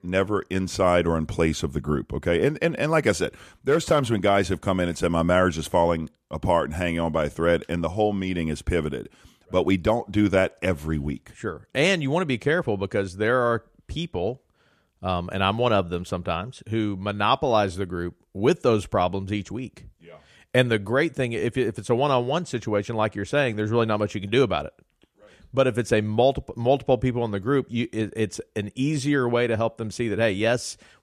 never inside or in place of the group. Okay. And, and and like I said, there's times when guys have come in and said, My marriage is falling apart and hanging on by a thread and the whole meeting is pivoted. But we don't do that every week. Sure. And you want to be careful because there are People, um, and I'm one of them. Sometimes, who monopolize the group with those problems each week. Yeah. And the great thing, if, if it's a one-on-one situation, like you're saying, there's really not much you can do about it. Right. But if it's a multiple multiple people in the group, you, it, it's an easier way to help them see that, hey, yes,